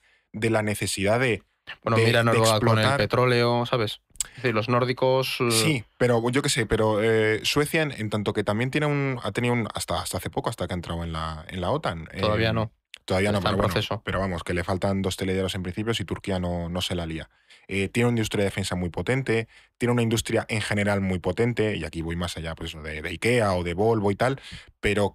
de la necesidad de, bueno, de, mira, de explotar con el petróleo, ¿sabes? Es decir, los nórdicos. Uh... Sí, pero yo qué sé. Pero eh, Suecia, en tanto que también tiene un ha tenido un, hasta hasta hace poco, hasta que ha entrado en la en la OTAN. Todavía eh, no. Todavía no bueno, eso. Pero vamos, que le faltan dos telederos en principio y Turquía no, no se la lía. Eh, tiene una industria de defensa muy potente, tiene una industria en general muy potente, y aquí voy más allá pues, de, de Ikea o de Volvo y tal, pero